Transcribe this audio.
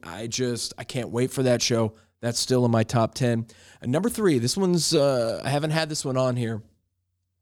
I just, I can't wait for that show that's still in my top 10 and number three this one's uh, i haven't had this one on here